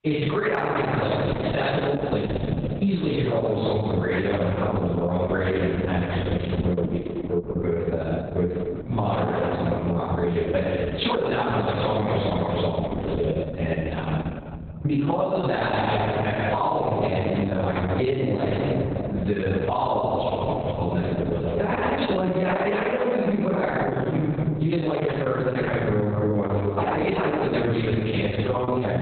it's a great album because it's like it's accessible. Like you could easily hear all those songs on the radio, and a couple of them were on the radio. I know Panic Switch, the Royal We were, were, were both uh, were both moderate hits on on rock radio. But it's just one of those albums where like song after song after song is really good, and um, because of that, I I've kept following the band even though I didn't like the the follow up to swoon which was called neck of the woods i, I actually like yeah I, I know we we've went back and forth you you didn't like it at first then it kind of grew grew on you I, I guess i really never gave it the chance to grow on me i